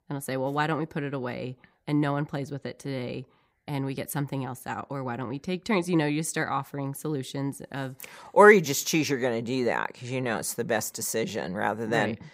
and I'll say, well, why don't we put it away and no one plays with it today, and we get something else out, or why don't we take turns? You know, you start offering solutions of, or you just choose you're going to do that because you know it's the best decision rather than